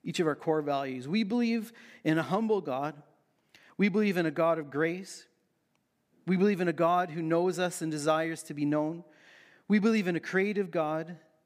Each of our core values. We believe in a humble God. We believe in a God of grace. We believe in a God who knows us and desires to be known. We believe in a creative God.